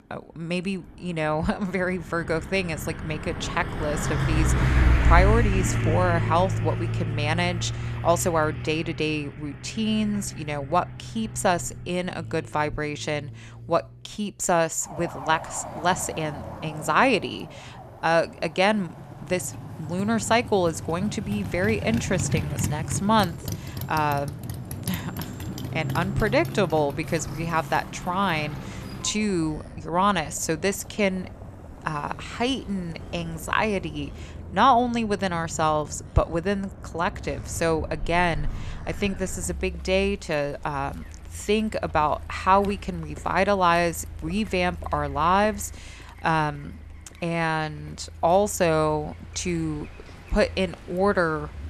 Maybe, you know, a very Virgo thing is like make a checklist of these priorities for our health, what we can manage, also our day to day routines, you know, what keeps us in a good vibration? What keeps us with less anxiety? Uh, again, this lunar cycle is going to be very interesting this next month um, and unpredictable because we have that trine to Uranus. So this can. Uh, heighten anxiety not only within ourselves but within the collective. So, again, I think this is a big day to um, think about how we can revitalize, revamp our lives, um, and also to put in order